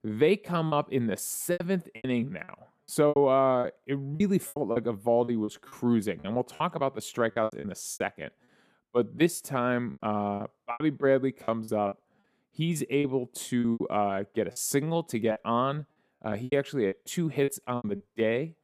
They come up in the seventh inning now. So uh, it really felt like Avaldi was cruising. And we'll talk about the strikeouts in a second. But this time, uh, Bobby Bradley comes up. He's able to uh, get a single to get on. Uh, he actually had two hits on the day